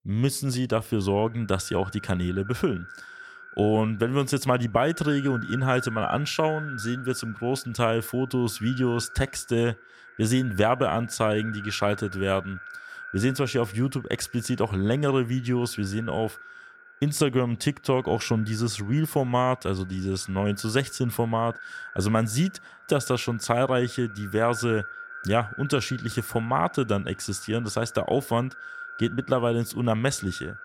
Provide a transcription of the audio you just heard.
müssen Sie dafür sorgen, dass Sie auch die Kanäle befüllen. Und wenn wir uns jetzt mal die Beiträge und die Inhalte mal anschauen, sehen wir zum großen Teil Fotos, Videos, Texte. Wir sehen Werbeanzeigen, die geschaltet werden. Wir sehen zum Beispiel auf YouTube explizit auch längere Videos. Wir sehen auf Instagram, TikTok auch schon dieses Real-Format, also dieses 9 zu 16-Format. Also man sieht, dass da schon zahlreiche diverse, ja, unterschiedliche Formate dann existieren. Das heißt, der Aufwand geht mittlerweile ins Unermessliche.